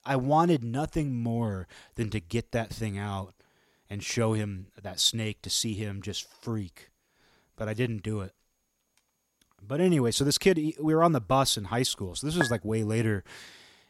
I wanted nothing more than to get that thing out and show him that snake to see him just freak, but I didn't do it. But anyway, so this kid we were on the bus in high school, so this was like way later.